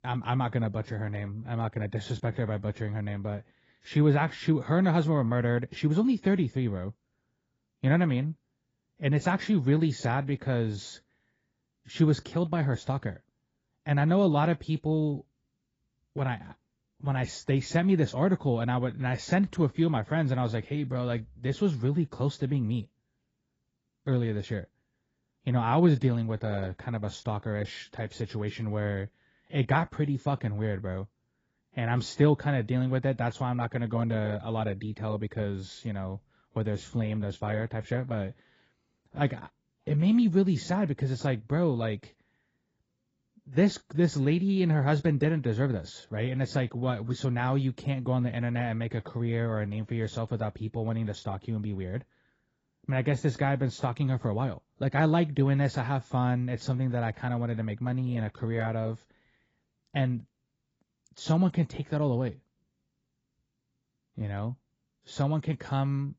i'm, I'm not gonna butcher her name i'm not gonna disrespect her by butchering her name but she was actually her and her husband were murdered she was only 33 bro you know what i mean and it's actually really sad because she was killed by her stalker, and I know a lot of people. When I, when I, they sent me this article, and I would, and I sent it to a few of my friends, and I was like, "Hey, bro, like this was really close to being me." Earlier this year, you know, I was dealing with a kind of a stalkerish type situation where it got pretty fucking weird, bro, and I'm still kind of dealing with it. That's why I'm not gonna go into a lot of detail because you know where there's flame, there's fire type shit, but like it made me really sad because it's like bro like this this lady and her husband didn't deserve this right and it's like what so now you can't go on the internet and make a career or a name for yourself without people wanting to stalk you and be weird i mean i guess this guy had been stalking her for a while like i like doing this i have fun it's something that i kind of wanted to make money and a career out of and someone can take that all away you know someone can come